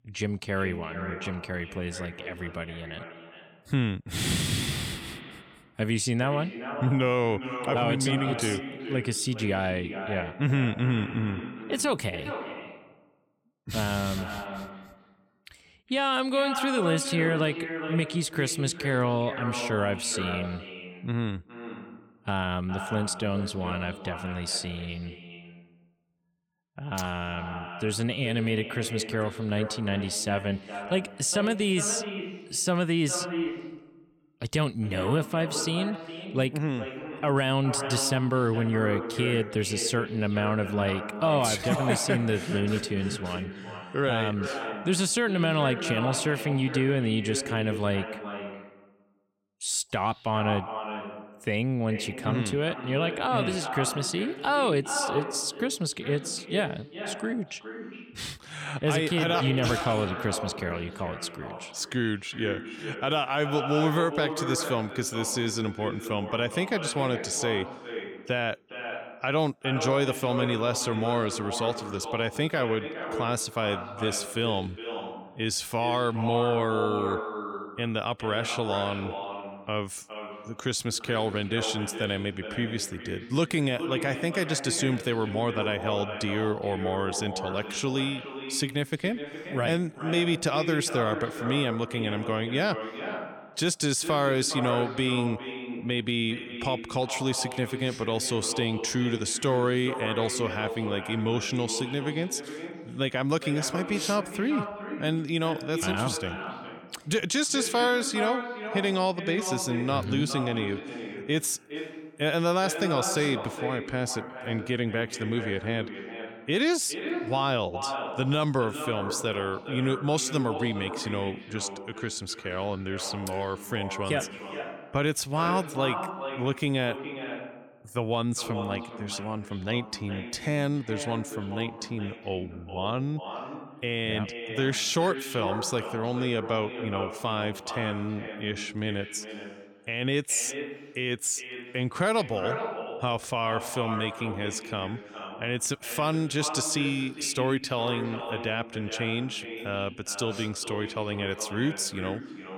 Jim Carrey one, where Jim Carrey plays like everybody in it. Hmm. Have you seen that one? No, I've oh, been it's an, meaning it's to. Like a CGI, yeah. Mm-hmm, mm-hmm, mm-hmm. It's okay. Um. yeah, I'm going through the list here. Like Mickey's Christmas Carol, I'm sure I've seen. Mm-hmm. Um, the Flintstones one, I've definitely seen. Um, there's an animated Christmas Carol from 1997. Like some of these, some of these i don't know if i've seen like mm-hmm. around december when you're a kid there's a certain amount of like oh i've definitely seen the looney tunes one right um, there's a certain amount of like channel surfing you do and then you just kind of like stop on a thing once you come mm-hmm. to it and you're like oh mm-hmm. this is christmassy oh it's it's christmas it's yeah scrooge as a kid I, I you never call it a christmas carol you call it scrooge scrooge yeah i, don't, I will we'll revert back to this film because this is an important film but i think i just wanted to say that i don't enjoy the film any less or more as a result of this but i think i would classify this film as far more in the upper echelon of the christmas carol renditions than i maybe previously did looking at like i think i just assumed they were more that i held dear or more as intellectually significant right and maybe to others there are but for me i'm looking and i'm going yeah just as far as you know being maybe pop culturally significant but also staying true to the story and also having like emotional significance like i'm looking this might be top three and you know that's wow. interesting J- just as far as you know Hitting all the bases and not mm-hmm. losing any of it's. And the last thing I'll say before I pass it and getting back to the movie at hand it is wild the number of films that are, you know, most of them are remakes, you know, just A Christmas Carol and there's some more fringe ones. Yeah. But it's wild like looking at the ones from like, there's one from 1910, there's one from 1901. And yep. they're short films, like they're only about you know five, ten ish minutes, and it's it's incredible how far filmmaking has come, and it's fun just to see storytelling adapt and change, uh, but still being storytelling at its roots. You know